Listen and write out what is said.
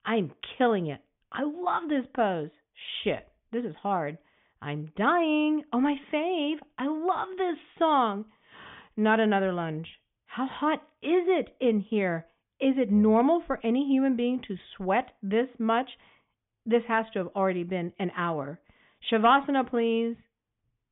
i'm killing it i love this pose shit this is hard i'm dying oh my fave i love this song. Not another lunge. How hot is it in here? Is it normal for any human being to sweat this much? This has to have already been an hour. Shavasana, please.